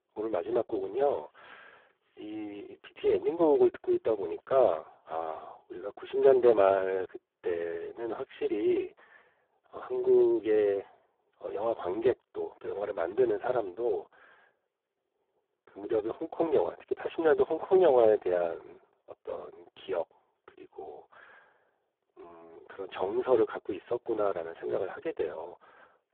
오늘 마지막 곡은요. 이 PT 엔딩곡을 듣고 있다 보니까 아 우리가 90년대 말 그때는 확실히 어, 한국의 어, 영화 관객도 또 영화를 만드는 사람도 그 무렵에 홍콩 영화 특히 80년대 홍콩 영화에 대한 어떤 기억 그리고 음, 그런 정서를 갖고 있었구나라는 생각을 하게 돼요.